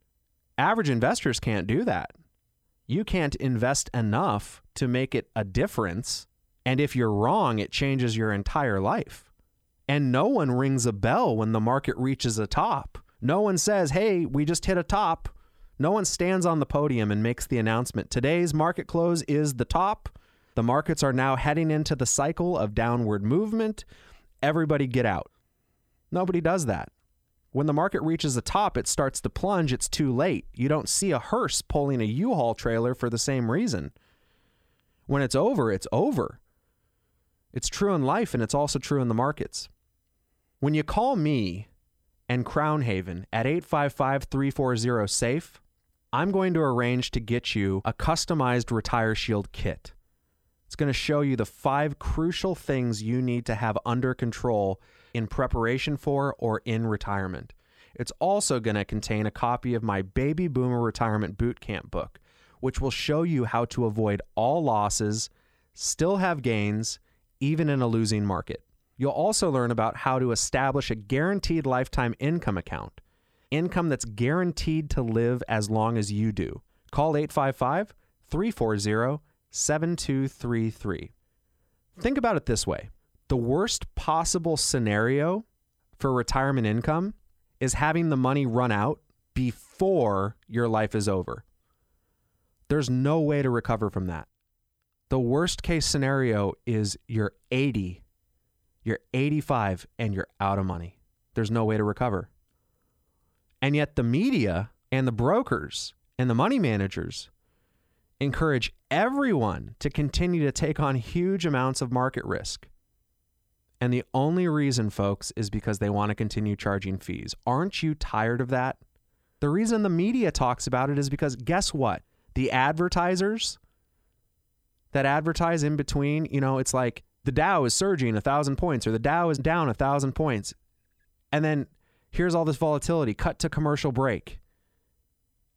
Average investors can't do that. You can't invest enough to make it a difference. And if you're wrong, it changes your entire life. And no one rings a bell when the market reaches a top. No one says, hey, we just hit a top. No one stands on the podium and makes the announcement today's market close is the top. The markets are now heading into the cycle of downward movement. Everybody get out. Nobody does that. When the market reaches a top, it starts to plunge. It's too late. You don't see a hearse pulling a U haul trailer for the same reason. When it's over, it's over. It's true in life and it's also true in the markets. When you call me and Crown Haven at 855-340-SAFE, I'm going to arrange to get you a customized retire shield kit. It's going to show you the five crucial things you need to have under control in preparation for or in retirement. It's also going to contain a copy of my Baby Boomer Retirement Boot Camp book, which will show you how to avoid all losses, still have gains, even in a losing market, you'll also learn about how to establish a guaranteed lifetime income account, income that's guaranteed to live as long as you do. Call 855 340 7233. Think about it this way the worst possible scenario for retirement income is having the money run out before your life is over. There's no way to recover from that. The worst case scenario is you're 80, you're 85, and you're out of money. There's no way to recover. And yet, the media and the brokers and the money managers encourage everyone to continue to take on huge amounts of market risk. And the only reason, folks, is because they want to continue charging fees. Aren't you tired of that? The reason the media talks about it is because guess what? The advertisers that advertise in between, you know, it's like the dow is surging a thousand points or the dow is down a thousand points. and then here's all this volatility cut to commercial break.